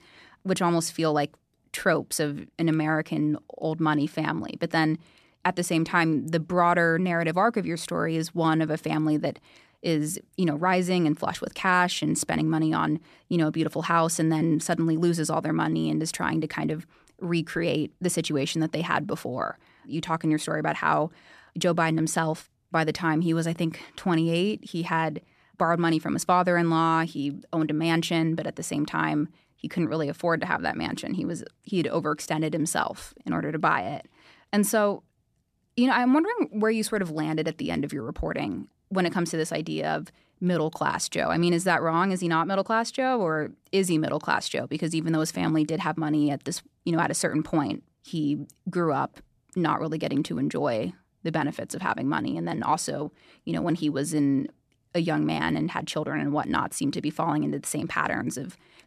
which almost feel like tropes of an American old money family. But then, at the same time, the broader narrative arc of your story is one of a family that is, you know, rising and flush with cash and spending money on, you know, a beautiful house and then suddenly loses all their money and is trying to kind of recreate the situation that they had before. You talk in your story about how Joe Biden himself, by the time he was, I think, twenty-eight, he had borrowed money from his father-in-law, he owned a mansion, but at the same time, he couldn't really afford to have that mansion. He was he had overextended himself in order to buy it. And so you know, I'm wondering where you sort of landed at the end of your reporting when it comes to this idea of middle class joe i mean is that wrong is he not middle class joe or is he middle class joe because even though his family did have money at this you know at a certain point he grew up not really getting to enjoy the benefits of having money and then also you know when he was in a young man and had children and whatnot seemed to be falling into the same patterns of